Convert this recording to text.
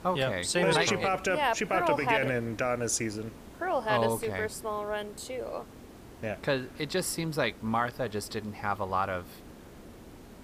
Okay. Yep. Same so she popped up yeah, she Pearl popped up again it... in Donna's season. Pearl had oh, a okay. super small run too. Yeah. Cause it just seems like Martha just didn't have a lot of